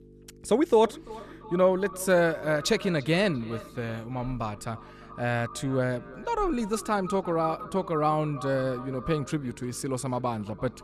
So we thought, you know let's uh, uh, check in again with uh, Umammbata uh, to uh, not only this time talk around, talk around uh, you know paying tribute to Isilo Samabandla, but